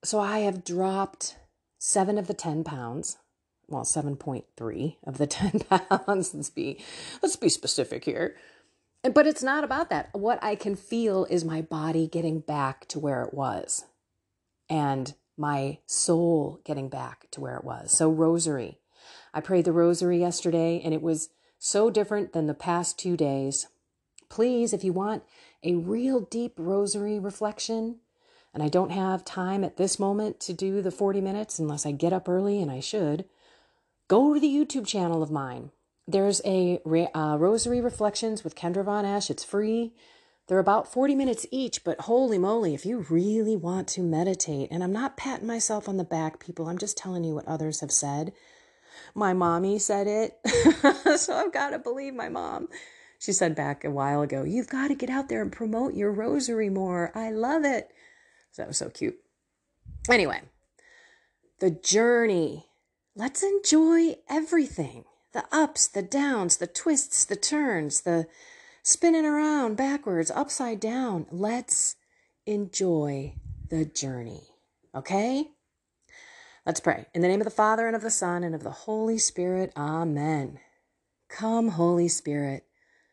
so I have dropped seven of the 10 pounds. Well 7.3 of the 10 pounds let's be. Let's be specific here. but it's not about that. What I can feel is my body getting back to where it was and my soul getting back to where it was. So Rosary. I prayed the Rosary yesterday, and it was so different than the past two days. Please, if you want a real deep rosary reflection, and I don't have time at this moment to do the 40 minutes unless I get up early and I should. Go to the YouTube channel of mine. There's a uh, Rosary Reflections with Kendra Von Ash. It's free. They're about 40 minutes each, but holy moly, if you really want to meditate, and I'm not patting myself on the back, people, I'm just telling you what others have said. My mommy said it, so I've got to believe my mom. She said back a while ago, You've got to get out there and promote your rosary more. I love it. So that was so cute. Anyway, the journey. Let's enjoy everything. The ups, the downs, the twists, the turns, the spinning around backwards, upside down. Let's enjoy the journey. Okay? Let's pray. In the name of the Father and of the Son and of the Holy Spirit, Amen. Come, Holy Spirit,